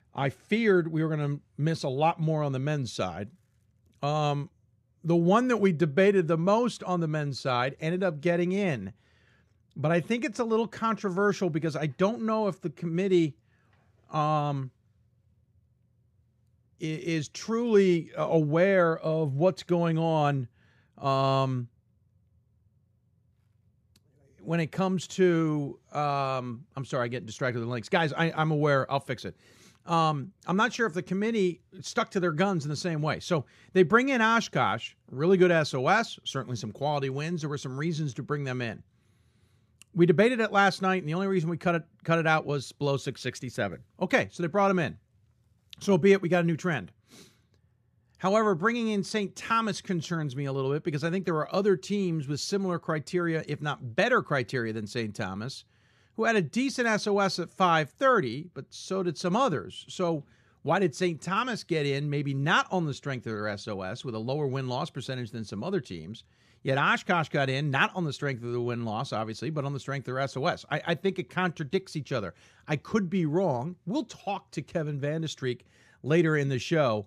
I feared we were going to miss a lot more on the men's side. Um, the one that we debated the most on the men's side ended up getting in. But I think it's a little controversial because I don't know if the committee um, is truly aware of what's going on. Um, when it comes to, um, I'm sorry, I get distracted with the links, guys. I, I'm aware. I'll fix it. Um, I'm not sure if the committee stuck to their guns in the same way. So they bring in Oshkosh, really good SOS. Certainly some quality wins. There were some reasons to bring them in. We debated it last night, and the only reason we cut it cut it out was below 667. Okay, so they brought them in. So be it. We got a new trend. However, bringing in St. Thomas concerns me a little bit because I think there are other teams with similar criteria, if not better criteria, than St. Thomas, who had a decent SOS at 530, but so did some others. So why did St. Thomas get in, maybe not on the strength of their SOS, with a lower win-loss percentage than some other teams, yet Oshkosh got in, not on the strength of the win-loss, obviously, but on the strength of their SOS? I, I think it contradicts each other. I could be wrong. We'll talk to Kevin Van VanDestriek. Later in the show,